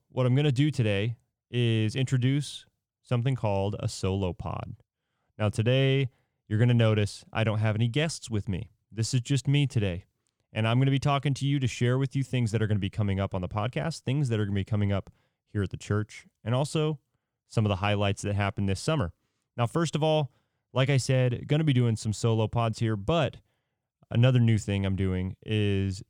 what I'm going to do today is introduce. Something called a solo pod. Now, today, you're going to notice I don't have any guests with me. This is just me today. And I'm going to be talking to you to share with you things that are going to be coming up on the podcast, things that are going to be coming up here at the church, and also some of the highlights that happened this summer. Now, first of all, like I said, going to be doing some solo pods here. But another new thing I'm doing is